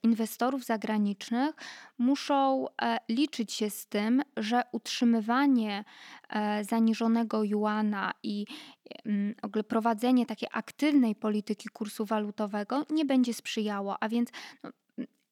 inwestorów zagranicznych, muszą e, liczyć się z tym, że utrzymywanie e, zaniżonego juana i e, ogólnie prowadzenie takiej aktywnej polityki kursu walutowego nie będzie sprzyjało, a więc no,